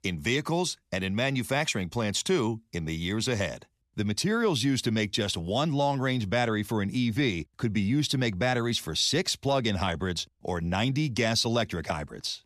in vehicles and in manufacturing plants, too, in the years ahead the materials used to make just one long-range battery for an ev could be used to make batteries for 6 plug-in hybrids or 90 gas-electric hybrids